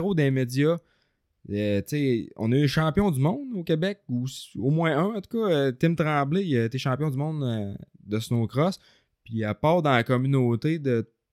des médias. Euh, t'sais, on est champion du monde au Québec, ou au moins un en tout cas. Euh, Tim Tremblay, il a été champion du monde euh, de snowcross. Puis à part dans la communauté de